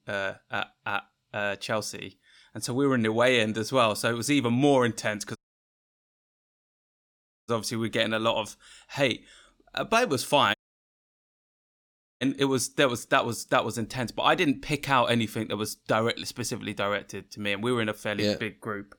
at, at uh, Chelsea. So we were in the way end as well, so it was even more intense because obviously we're getting a lot of hate, but it was fine. It was that was that was that was intense, but I didn't pick out anything that was directly specifically directed to me. And we were in a fairly yeah. big group,